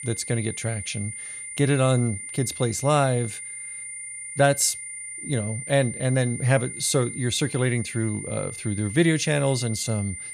that's going to get traction, get it on Kids Place Live. That's you know, and and then have it so you're circulating through uh, through their video channels and some